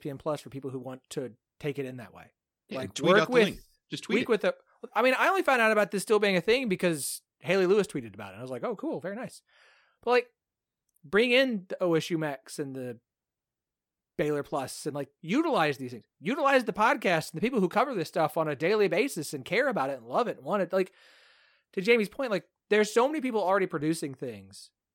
Plus for people who want to take it in that way. Yeah, like, tweet out the with, link. just tweet it. with a. I mean, I only found out about this still being a thing because Haley Lewis tweeted about it. I was like, oh, cool, very nice. But like, bring in the OSU Max and the Baylor Plus, and like, utilize these things. Utilize the podcast and the people who cover this stuff on a daily basis and care about it and love it and want it. Like. To Jamie's point, like there's so many people already producing things,